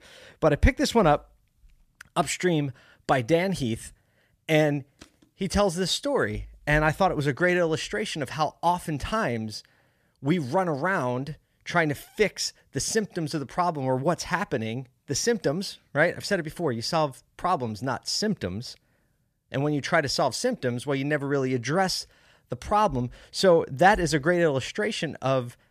but I picked this one up, Upstream by Dan Heath, and he tells this story. And I thought it was a great illustration of how oftentimes we run around trying to fix the symptoms of the problem or what's happening. The symptoms, right? I've said it before: you solve problems, not symptoms. And when you try to solve symptoms, well, you never really address the problem. So, that is a great illustration of